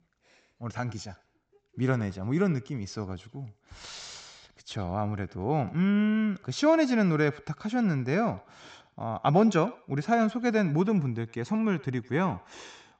오늘 당기자. 밀어내자 뭐 이런 느낌이 있어가지고 그쵸 아무래도 음, 그 시원해지는 노래 부탁하셨는데요 아 먼저 우리 사연 소개된 모든 분들께 선물 드리고요